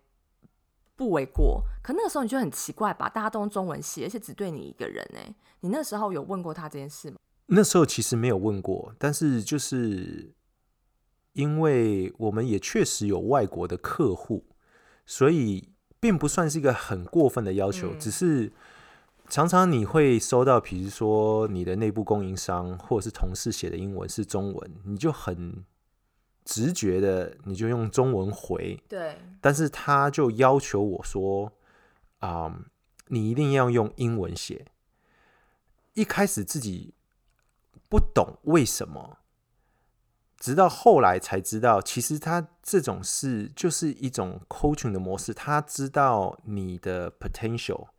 不为过，可那个时候你就很奇怪吧？大家都用中文写，而且只对你一个人、欸、你那时候有问过他这件事吗？那时候其实没有问过，但是就是因为我们也确实有外国的客户，所以并不算是一个很过分的要求。嗯、只是常常你会收到，比如说你的内部供应商或者是同事写的英文是中文，你就很。直觉的你就用中文回，对，但是他就要求我说，啊、嗯，你一定要用英文写。一开始自己不懂为什么，直到后来才知道，其实他这种事就是一种 coaching 的模式。他知道你的 potential，